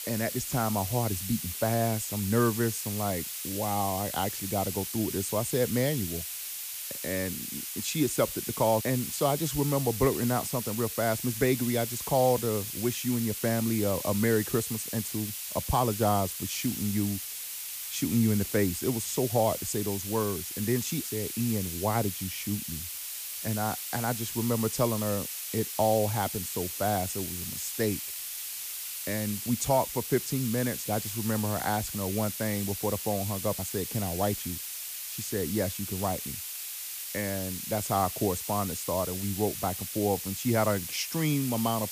And at this time my heart is beating fast. I'm nervous. I'm like, wow, I actually gotta go through with this. So I said, manual. And she accepted the call. And so I just remember blurting out something real fast. Miss Bakery, I just called to wish you and your family a-, a Merry Christmas and to apologize for shooting you, shooting you in the face. It was so hard to say those words. And then she said, Ian, why did you shoot me? And I and I just remember telling her it all happened so fast. It was a mistake. And we talked for 15 minutes. I just remember her asking her one thing before the phone hung up. I said, Can I write you? She said, Yes, you can write me. And that's how our correspondence started. We wrote back and forth. And she had an extreme amount of